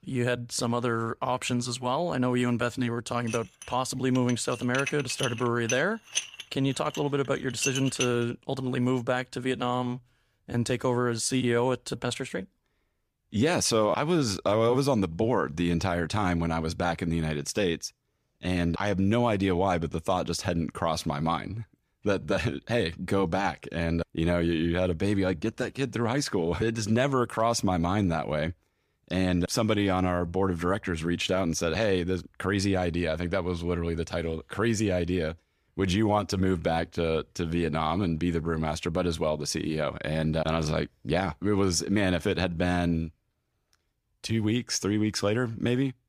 you had some other options as well. I know you and Bethany were talking about possibly moving to South America to start a brewery there. Can you talk a little bit about your decision to ultimately move back to Vietnam and take over as CEO at Pester Street? Yeah. So I was, I was on the board the entire time when I was back in the United States and I have no idea why, but the thought just hadn't crossed my mind that, that Hey, go back. And you know, you, you had a baby, like get that kid through high school. It just never crossed my mind that way. And somebody on our board of directors reached out and said, Hey, this crazy idea. I think that was literally the title, crazy idea. Would you want to move back to, to Vietnam and be the brewmaster, but as well, the CEO? And, uh, and I was like, yeah, it was, man, if it had been Two weeks, three weeks later, maybe